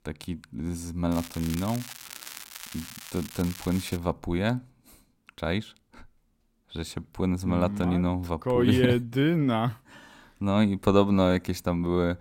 taki z melatoniną i to, ten płyn się wapuje. Czaisz? Że się płyn z melatoniną Matko wapuje. Tylko jedyna. No i podobno jakieś tam były